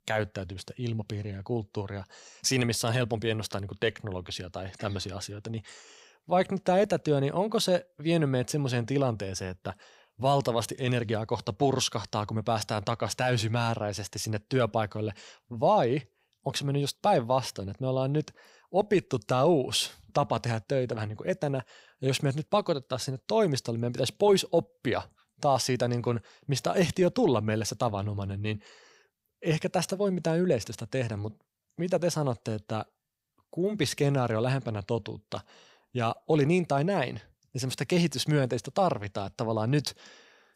käyttäytymistä ilmapiiriä ja kulttuuria siinä, missä on helpompi ennustaa niin kuin teknologisia tai tämmöisiä asioita. Niin vaikka nyt tämä etätyö, niin onko se vienyt meidät sellaiseen tilanteeseen, että valtavasti energiaa kohta purskahtaa, kun me päästään takaisin täysimääräisesti sinne työpaikoille, vai onko se mennyt just päinvastoin, että me ollaan nyt opittu tämä uusi tapa tehdä töitä vähän niinku etänä, ja jos me nyt pakotetaan sinne toimistolle, meidän pitäisi pois oppia taas siitä, niin kun, mistä ehti jo tulla meille se tavanomainen, niin ehkä tästä voi mitään yleistöstä tehdä, mutta mitä te sanotte, että kumpi skenaario on lähempänä totuutta, ja oli niin tai näin? niin semmoista kehitysmyönteistä tarvitaan, että tavallaan nyt